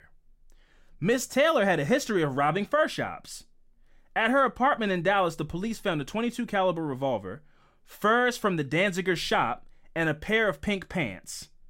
Miss Taylor had a history of robbing fur shops. At her apartment in Dallas, the police found a twenty-two caliber revolver, furs from the Danziger shop, and a pair of pink pants.